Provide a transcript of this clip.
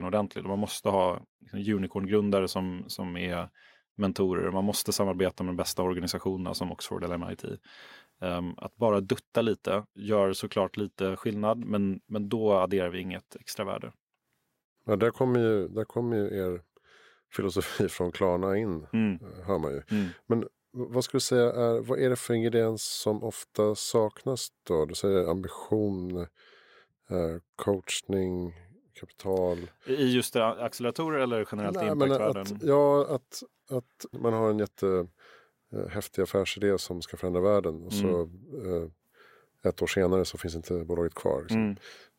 ordentligt. Man måste ha liksom unicorn-grundare som, som är mentorer. Man måste samarbeta med de bästa organisationerna som också Oxford eller MIT. Att bara dutta lite gör såklart lite skillnad, men, men då adderar vi inget extra värde. Ja, där, kommer ju, där kommer ju er filosofi från Klarna in, mm. hör man ju. Mm. Men vad, du säga är, vad är det för ingrediens som ofta saknas? då? Du säger ambition, eh, coachning, kapital. I just det acceleratorer eller generellt i att, Ja, att, att man har en jätte häftiga affärsidéer som ska förändra världen. Och mm. så uh, ett år senare så finns inte bolaget kvar. Liksom.